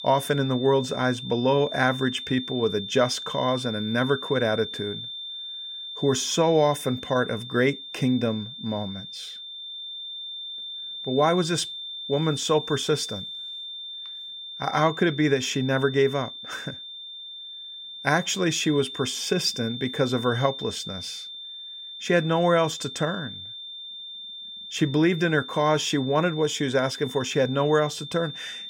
Often in the world's eyes, below average people with a just cause and a never quit attitude, who are so often part of great kingdom moments. But why was this woman so persistent? How could it be that she never gave up? Actually, she was persistent because of her helplessness, she had nowhere else to turn. She believed in her cause. She wanted what she was asking for. She had nowhere else to turn.